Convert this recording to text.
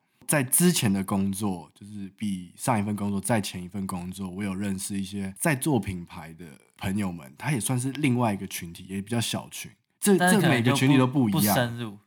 。在之前的工作，就是比上一份工作再前一份工作，我有认识一些在做品牌的朋友们，他也算是另外一个群体，也比较小群。这这每个群体都不一样。深入。